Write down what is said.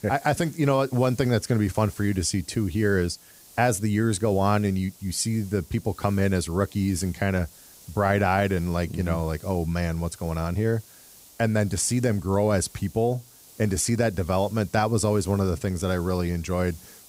I, I think, you know, one thing that's going to be fun for you to see too here is as the years go on and you you see the people come in as rookies and kind of bright-eyed and like mm-hmm. you know like oh man what's going on here and then to see them grow as people and to see that development that was always one of the things that I really enjoyed